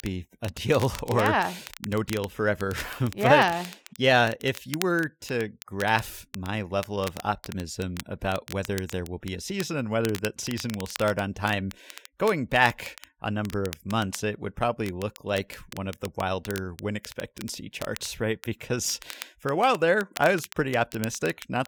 be a deal or yeah. no deal forever. but yeah. yeah, if you were to graph my level of optimism about whether there will be a season and whether that season will start on time, going back a number of months, it would probably look like one of the wilder win expectancy charts, right? because for a while there, i was pretty optimistic, not